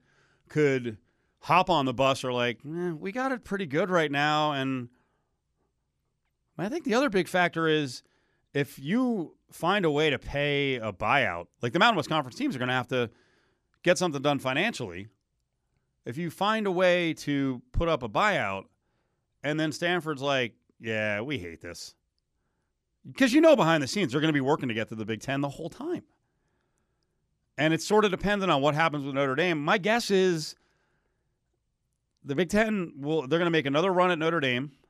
could hop on the bus are like, eh, we got it pretty good right now. And I think the other big factor is if you find a way to pay a buyout, like the Mountain West Conference teams are going to have to get something done financially. If you find a way to put up a buyout, and then Stanford's like, yeah, we hate this. Cause you know behind the scenes they're gonna be working to get to the Big Ten the whole time. And it's sort of dependent on what happens with Notre Dame. My guess is the Big Ten will they're gonna make another run at Notre Dame.